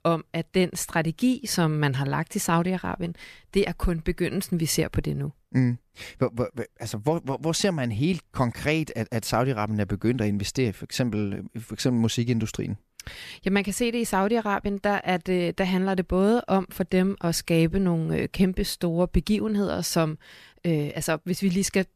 om, at den strategi, som man har lagt i Saudi-Arabien, det er kun begyndelsen, vi ser på det nu. Hvor ser man helt konkret, at Saudi-Arabien er begyndt at investere i eksempel musikindustrien? Ja, man kan se det i Saudi-Arabien, der, er det, der handler det både om for dem at skabe nogle kæmpe store begivenheder, som, øh, altså, hvis vi lige skal